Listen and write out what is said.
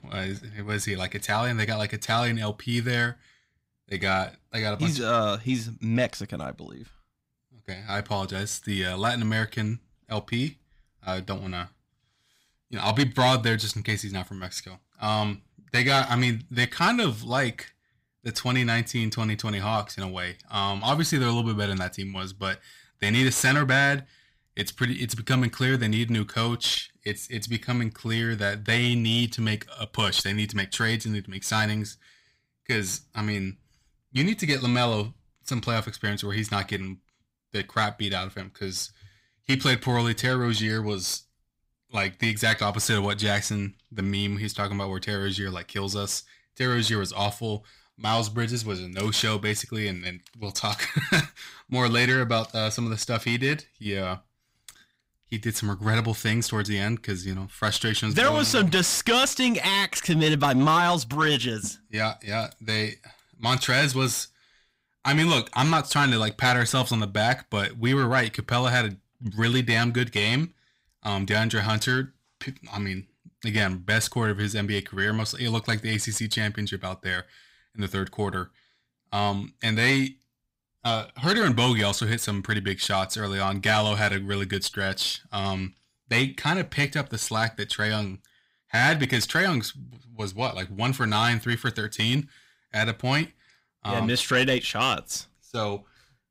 was he like italian they got like italian lp there they got i got a bunch he's, of- uh, he's mexican i believe okay i apologize the uh, latin american lp i don't want to you know i'll be broad there just in case he's not from mexico um they got i mean they kind of like the 2019-2020 hawks in a way um obviously they're a little bit better than that team was but they need a center bad it's pretty. It's becoming clear they need a new coach. It's it's becoming clear that they need to make a push. They need to make trades. They need to make signings. Because I mean, you need to get Lamelo some playoff experience where he's not getting the crap beat out of him. Because he played poorly. Terry Rozier was like the exact opposite of what Jackson, the meme he's talking about, where Terry Rozier like kills us. Terry Rozier was awful. Miles Bridges was a no show basically, and then we'll talk more later about uh, some of the stuff he did. Yeah he did some regrettable things towards the end because you know frustrations there going was on. some disgusting acts committed by miles bridges yeah yeah they montrez was i mean look i'm not trying to like pat ourselves on the back but we were right capella had a really damn good game um deandre hunter i mean again best quarter of his nba career mostly it looked like the acc championship out there in the third quarter um and they uh Herter and Bogie also hit some pretty big shots early on. Gallo had a really good stretch. Um, they kind of picked up the slack that Trey Young had because Trae Young's was what? Like one for nine, three for thirteen at a point. Um yeah, missed straight eight shots. So,